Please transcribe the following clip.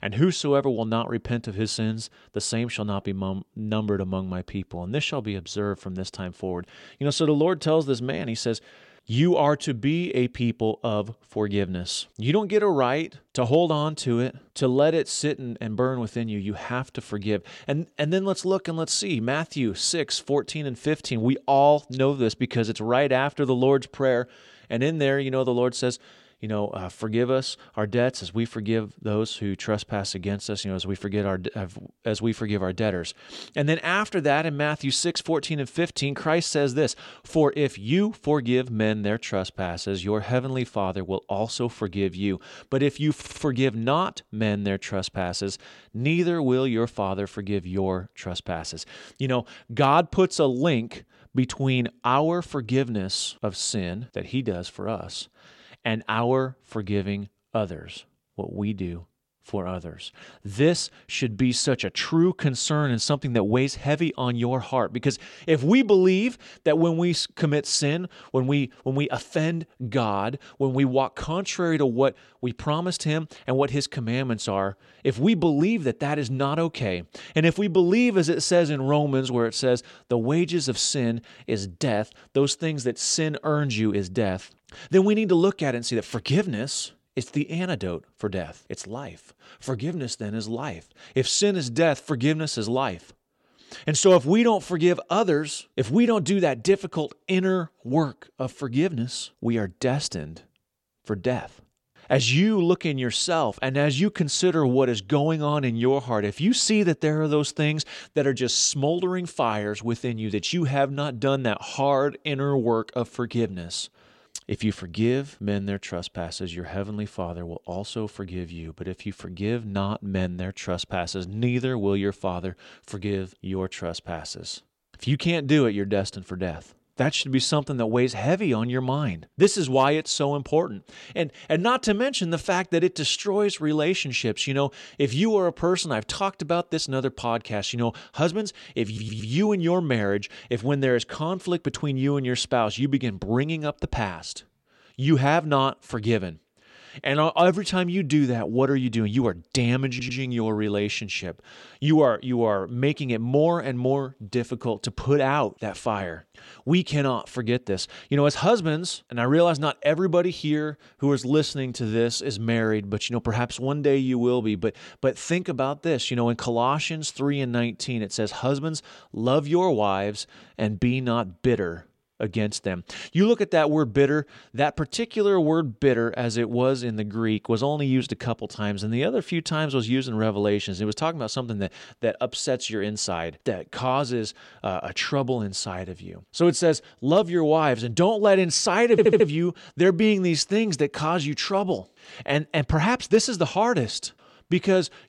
and whosoever will not repent of his sins, the same shall not be numbered among my people. And this shall be observed from this time forward. You know, so the Lord tells this man, He says, you are to be a people of forgiveness. You don't get a right to hold on to it, to let it sit and burn within you. You have to forgive. And and then let's look and let's see. Matthew 6, 14 and 15. We all know this because it's right after the Lord's Prayer. And in there, you know, the Lord says, you know, uh, forgive us our debts, as we forgive those who trespass against us. You know, as we forget our de- as we forgive our debtors, and then after that, in Matthew 6, 14 and fifteen, Christ says this: For if you forgive men their trespasses, your heavenly Father will also forgive you. But if you forgive not men their trespasses, neither will your Father forgive your trespasses. You know, God puts a link between our forgiveness of sin that He does for us and our forgiving others what we do for others. This should be such a true concern and something that weighs heavy on your heart because if we believe that when we commit sin, when we when we offend God, when we walk contrary to what we promised him and what his commandments are, if we believe that that is not okay, and if we believe as it says in Romans where it says the wages of sin is death, those things that sin earns you is death, then we need to look at it and see that forgiveness it's the antidote for death. It's life. Forgiveness then is life. If sin is death, forgiveness is life. And so, if we don't forgive others, if we don't do that difficult inner work of forgiveness, we are destined for death. As you look in yourself and as you consider what is going on in your heart, if you see that there are those things that are just smoldering fires within you, that you have not done that hard inner work of forgiveness if you forgive men their trespasses your heavenly father will also forgive you but if you forgive not men their trespasses neither will your father forgive your trespasses. if you can't do it you're destined for death that should be something that weighs heavy on your mind this is why it's so important and and not to mention the fact that it destroys relationships you know if you are a person i've talked about this in other podcasts you know husbands if you and your marriage if when there is conflict between you and your spouse you begin bringing up the past you have not forgiven and every time you do that what are you doing you are damaging your relationship you are you are making it more and more difficult to put out that fire we cannot forget this you know as husbands and i realize not everybody here who is listening to this is married but you know perhaps one day you will be but but think about this you know in colossians 3 and 19 it says husbands love your wives and be not bitter against them. You look at that word bitter, that particular word bitter as it was in the Greek was only used a couple times and the other few times was used in revelations. It was talking about something that that upsets your inside, that causes uh, a trouble inside of you. So it says, love your wives and don't let inside of you there being these things that cause you trouble. And and perhaps this is the hardest because